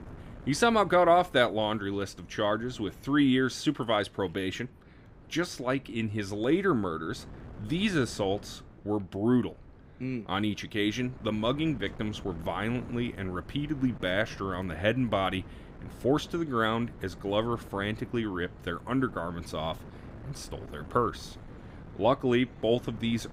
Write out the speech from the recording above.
He somehow got off that laundry list of charges with three years supervised probation, just like in his later murders, these assaults were brutal. Mm. On each occasion, the mugging victims were violently and repeatedly bashed around the head and body... ...and forced to the ground as Glover frantically ripped their undergarments off and stole their purse. Luckily, both of these